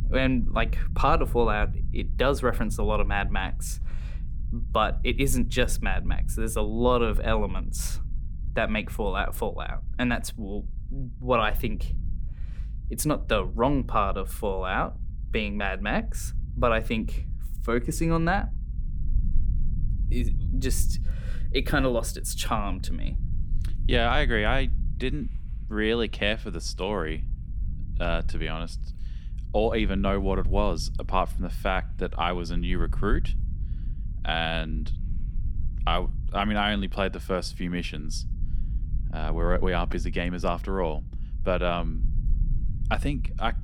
and like part of Fallout, it does reference a lot of Mad Max. But it isn't just Mad Max. There's a lot of elements that make Fallout Fallout, and that's what I think. It's not the wrong part of Fallout being Mad Max, but I think focusing on that is just it kind of lost its charm to me yeah i agree i didn't really care for the story uh, to be honest or even know what it was apart from the fact that i was a new recruit and i i mean i only played the first few missions uh, we're, we are busy gamers after all but um, i think I